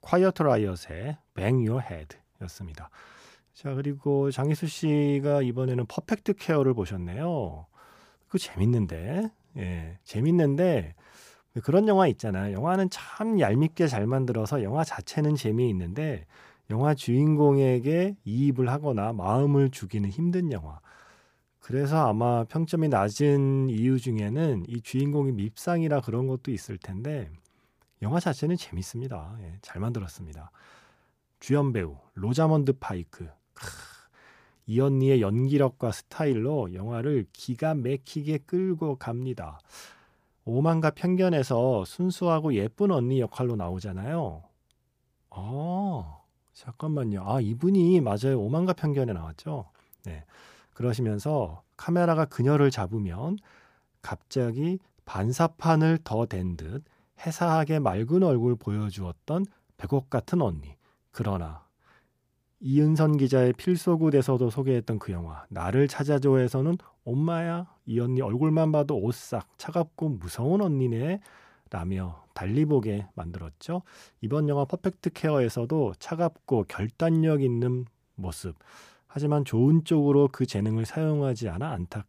콰이어트 라이엇의뱅 유어 헤드였습니다. 자, 그리고 장희수 씨가 이번에는 퍼펙트 케어를 보셨네요. 그거 재밌는데. 예. 재밌는데. 그런 영화 있잖아요. 영화는 참 얄밉게 잘 만들어서 영화 자체는 재미있는데 영화 주인공에게 이입을 하거나 마음을 주기는 힘든 영화. 그래서 아마 평점이 낮은 이유 중에는 이 주인공이 밉상이라 그런 것도 있을 텐데 영화 자체는 재밌습니다. 예, 잘 만들었습니다. 주연 배우 로자먼드 파이크 크, 이 언니의 연기력과 스타일로 영화를 기가 막히게 끌고 갑니다. 오만과 편견에서 순수하고 예쁜 언니 역할로 나오잖아요. 어 아, 잠깐만요. 아 이분이 맞아요. 오만과 편견에 나왔죠. 네. 그러시면서 카메라가 그녀를 잡으면 갑자기 반사판을 더댄듯 해사하게 맑은 얼굴 보여주었던 백옥 같은 언니. 그러나 이은선 기자의 필소구대서도 소개했던 그 영화 '나를 찾아줘'에서는 엄마야 이 언니 얼굴만 봐도 오싹 차갑고 무서운 언니네'라며 달리보게 만들었죠. 이번 영화 '퍼펙트 케어'에서도 차갑고 결단력 있는 모습. 하지만 좋은 쪽으로 그 재능을 사용하지 않아